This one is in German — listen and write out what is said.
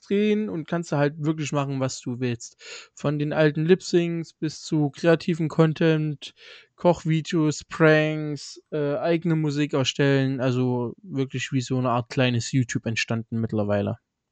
drehen und kannst da halt wirklich machen, was du willst. Von den alten Lipsings bis zu kreativen Content, Kochvideos, Pranks, äh, eigene Musik erstellen. Also wirklich wie so eine Art kleines YouTube entstanden mittlerweile.